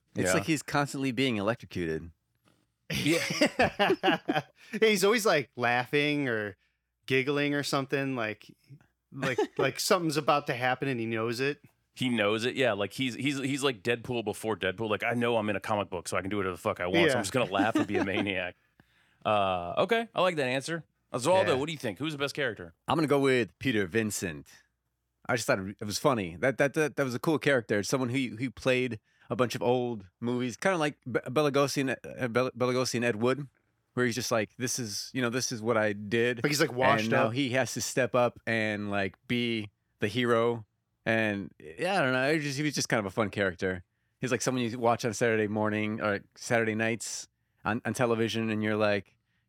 It's yeah. like he's constantly being electrocuted. Yeah. he's always like laughing or giggling or something like like like something's about to happen and he knows it he knows it yeah like he's he's he's like deadpool before deadpool like i know i'm in a comic book so i can do whatever the fuck i want yeah. so i'm just gonna laugh and be a maniac uh okay i like that answer azaldo yeah. what do you think who's the best character i'm gonna go with peter vincent i just thought it was funny that that that, that was a cool character someone who who played a bunch of old movies kind of like and Ed Wood. Where he's just like, this is, you know, this is what I did. But he's like washed and now up, now he has to step up and like be the hero. And yeah, I don't know, he was, just, he was just kind of a fun character. He's like someone you watch on Saturday morning or Saturday nights on, on television, and you're like,